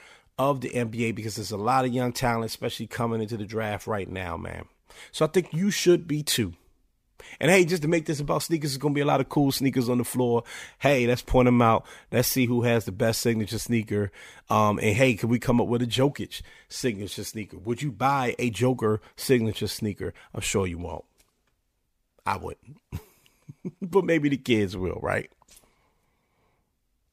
of the NBA because there's a lot of young talent, especially coming into the draft right now, man. So I think you should be too. And hey, just to make this about sneakers, it's gonna be a lot of cool sneakers on the floor. Hey, let's point them out. Let's see who has the best signature sneaker. Um, and hey, can we come up with a Jokic signature sneaker? Would you buy a Joker signature sneaker? I'm sure you won't. I wouldn't, but maybe the kids will, right?